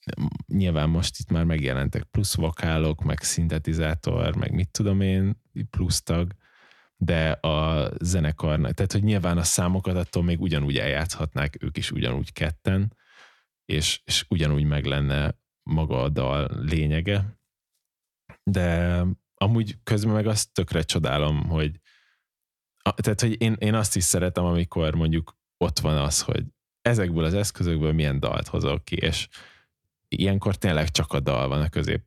nyilván most itt már megjelentek plusz vokálok, meg szintetizátor, meg mit tudom én, plusz tag, de a zenekarnak, tehát hogy nyilván a számokat attól még ugyanúgy eljátszhatnák, ők is ugyanúgy ketten, és, és ugyanúgy meg lenne maga a dal lényege. De amúgy közben meg azt tökre csodálom, hogy a, tehát, hogy én én azt is szeretem, amikor mondjuk ott van az, hogy ezekből az eszközökből milyen dalt hozok ki, és ilyenkor tényleg csak a dal van a